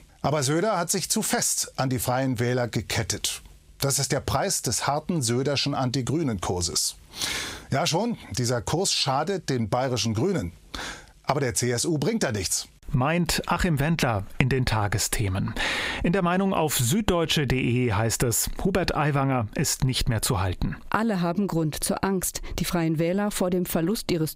Aber Söder hat sich zu fest an die freien Wähler gekettet. Das ist der Preis des harten söderschen Anti-Grünen-Kurses. Ja schon, dieser Kurs schadet den bayerischen Grünen. Aber der CSU bringt da nichts. Meint Achim Wendler in den Tagesthemen. In der Meinung auf süddeutsche.de heißt es, Hubert Aiwanger ist nicht mehr zu halten. Alle haben Grund zur Angst, die Freien Wähler vor dem Verlust ihres